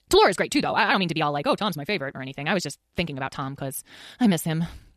Talor is great, too, though. I, I don't mean to be all like, oh, Tom's my favorite or anything. I was just thinking about Tom because I miss him.